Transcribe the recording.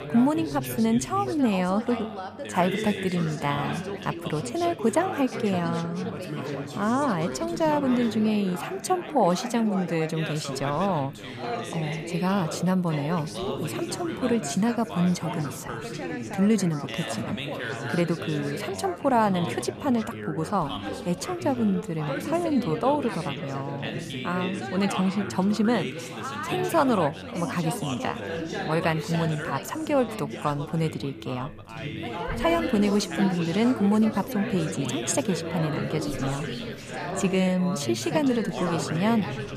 굿모닝 팝스는 처음이네요. 잘 부탁드립니다. 앞으로 채널 고정할게요. 아, 애청자분들 중에 이 삼천포 어시장분들 좀 계시죠? 어, 제가 지난번에요. 이 삼천포를 지나가 본 적은 있어요. 들르지는 못했지만. 그래도 그 삼천포라는 표지판을 딱 보고서 애청자분들의 막 사연도 떠오르더라고요. 아, 오늘 정신, 점심은 생선으로 한번 가겠습니다. 월간 굿모닝 밥 3개월 구독권 보내드릴게요. 사연 보내고 싶은 분들은 굿모닝팝 송페이지 청취자 게시판에 남겨주세요 지금 실시간으로 듣고 계시면